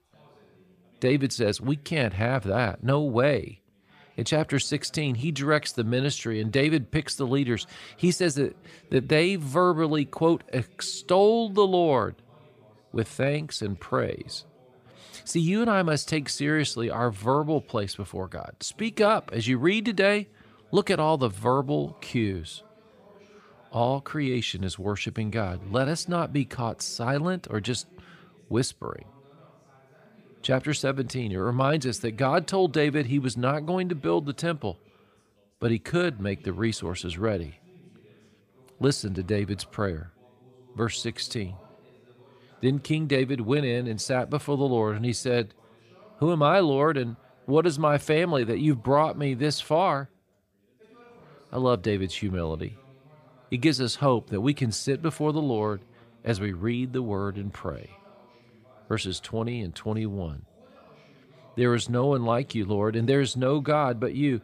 David says, We can't have that. No way. In chapter 16, he directs the ministry and David picks the leaders. He says that, that they verbally, quote, extolled the Lord with thanks and praise. See, you and I must take seriously our verbal place before God. Speak up as you read today, look at all the verbal cues. All creation is worshiping God. Let us not be caught silent or just whispering. Chapter 17 It reminds us that God told David he was not going to build the temple, but he could make the resources ready. Listen to David's prayer. Verse 16 Then King David went in and sat before the Lord, and he said, Who am I, Lord, and what is my family that you've brought me this far? I love David's humility. It gives us hope that we can sit before the Lord as we read the word and pray. Verses 20 and 21 There is no one like you, Lord, and there is no God but you,